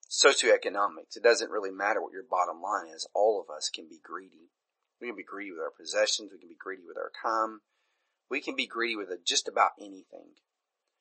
socioeconomics. It doesn't really matter what your bottom line is. All of us can be greedy. We can be greedy with our possessions, we can be greedy with our time, we can be greedy with just about anything.